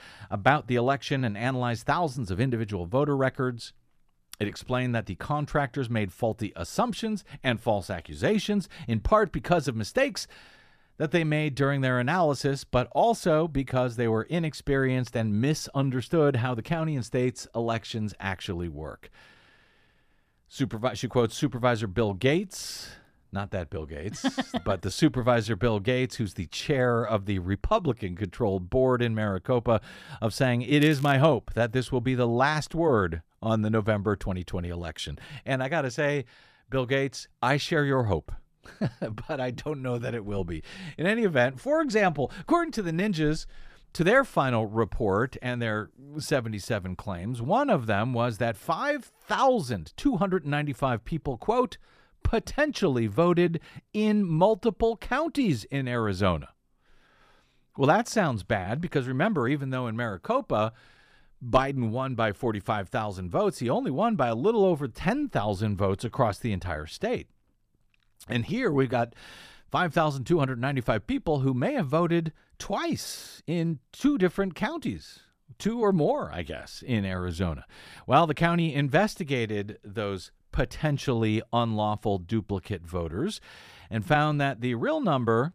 about the election and analyzed thousands of individual voter records. It explained that the contractors made faulty assumptions and false accusations, in part because of mistakes that they made during their analysis, but also because they were inexperienced and misunderstood how the county and state's elections actually work. Supervi- she quotes Supervisor Bill Gates, not that Bill Gates, but the Supervisor Bill Gates, who's the chair of the Republican controlled board in Maricopa, of saying, It is my hope that this will be the last word on the November 2020 election. And I got to say, Bill Gates, I share your hope, but I don't know that it will be. In any event, for example, according to the ninjas, to their final report and their 77 claims, one of them was that 5,295 people, quote, potentially voted in multiple counties in Arizona. Well, that sounds bad because remember, even though in Maricopa Biden won by 45,000 votes, he only won by a little over 10,000 votes across the entire state. And here we've got. 5,295 people who may have voted twice in two different counties, two or more, I guess, in Arizona. Well, the county investigated those potentially unlawful duplicate voters and found that the real number